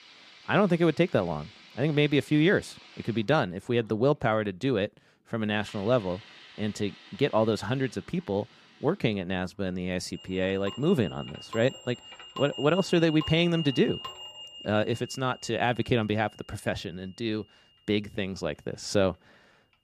I don't think it would take that long. I think maybe a few years. It could be done if we had the willpower to do it from a national level and to get all those hundreds of people working at NASBA and the ACPA like moving on this, right? Like, what what else are they we paying them to do uh, if it's not to advocate on behalf of the profession and do big things like this? So.